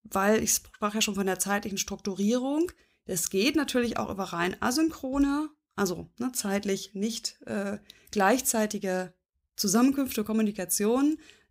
Weil ich sprach ja schon von der zeitlichen Strukturierung. Das geht natürlich auch über rein asynchrone, also ne, zeitlich nicht äh, gleichzeitige Zusammenkünfte, Kommunikation,